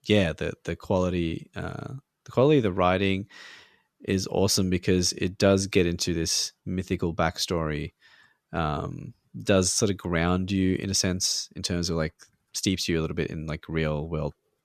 yeah, the, the quality, uh, the quality of the writing is awesome because it does get into this mythical backstory. Um does sort of ground you in a sense in terms of like steeps you a little bit in like real world